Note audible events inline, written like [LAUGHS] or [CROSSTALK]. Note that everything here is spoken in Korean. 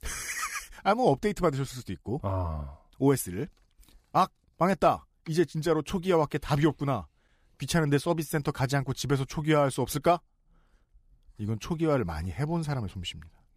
[LAUGHS] 아무 뭐 업데이트 받으셨을 수도 있고. 아. O S를. 악! 아, 망했다. 이제 진짜로 초기화 밖에 답이 없구나. 귀찮은데 서비스 센터 가지 않고 집에서 초기화할 수 없을까? 이건 초기화를 많이 해본 사람의 솜씨입니다.